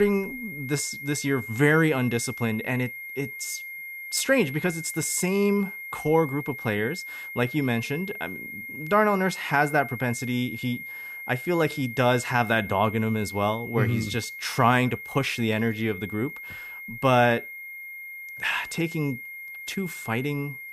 this this year very undisciplined and it it's Strange because it's the same core group of players, like you mentioned I mean, darnell nurse has that propensity he I feel like he does have that dog in him as well where mm-hmm. he's just trying to push the energy of the group, but taking two fighting